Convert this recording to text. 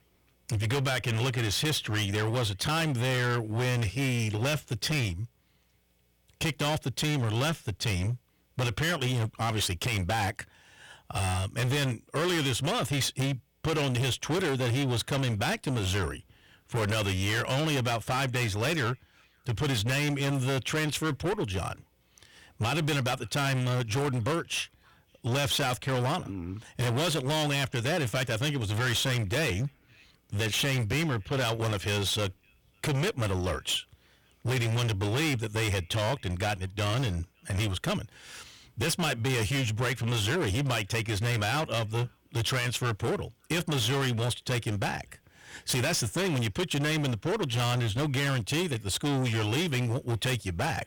If you go back and look at his history, there was a time there when he left the team, kicked off the team or left the team, but apparently you know obviously came back. Um, and then earlier this month, he, he put on his Twitter that he was coming back to Missouri. For another year, only about five days later to put his name in the transfer portal, John. Might have been about the time uh, Jordan Birch left South Carolina. Mm-hmm. And it wasn't long after that. In fact, I think it was the very same day that Shane Beamer put out one of his uh, commitment alerts, leading one to believe that they had talked and gotten it done and, and he was coming. This might be a huge break for Missouri. He might take his name out of the, the transfer portal if Missouri wants to take him back. See, that's the thing. When you put your name in the portal, John, there's no guarantee that the school you're leaving will, will take you